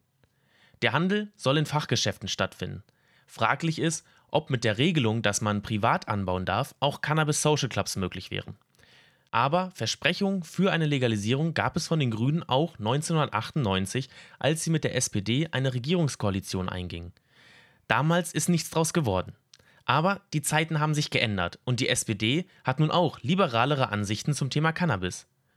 Der Handel soll in Fachgeschäften stattfinden. Fraglich ist, ob mit der Regelung, dass man privat anbauen darf, auch Cannabis-Social Clubs möglich wären. Aber Versprechungen für eine Legalisierung gab es von den Grünen auch 1998, als sie mit der SPD eine Regierungskoalition eingingen. Damals ist nichts draus geworden. Aber die Zeiten haben sich geändert und die SPD hat nun auch liberalere Ansichten zum Thema Cannabis.